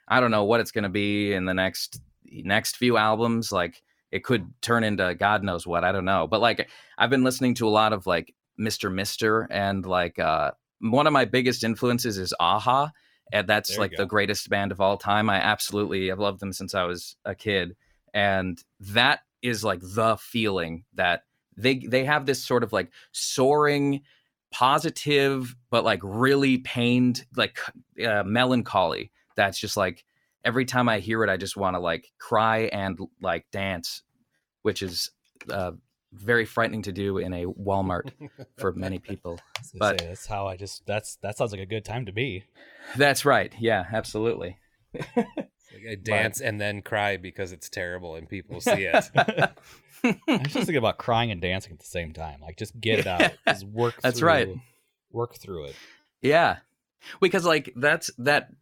I don't know what it's going to be in the next next few albums. Like it could turn into God knows what. I don't know. But like I've been listening to a lot of like Mister Mister and like uh one of my biggest influences is Aha, and that's there like the greatest band of all time. I absolutely have loved them since I was a kid. And that is like the feeling that they they have this sort of like soaring, positive but like really pained, like uh, melancholy. That's just like every time I hear it, I just want to like cry and like dance, which is uh, very frightening to do in a Walmart for many people. but, say, that's how I just that's that sounds like a good time to be. That's right. Yeah, absolutely. Dance but... and then cry because it's terrible, and people see it. I'm just thinking about crying and dancing at the same time. Like, just get it out. Just work. that's through, right. Work through it. Yeah, because like that's that